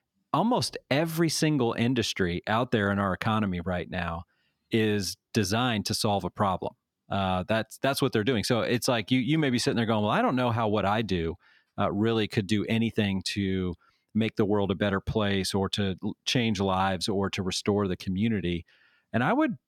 Almost every single industry out there in our economy right now is designed to solve a problem. Uh, that's that's what they're doing. So it's like you you may be sitting there going, well, I don't know how what I do uh, really could do anything to make the world a better place or to l- change lives or to restore the community. And I would